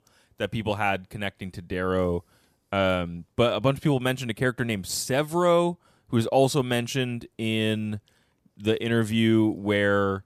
that people had connecting to Darrow, um, but a bunch of people mentioned a character named Severo, who is also mentioned in the interview where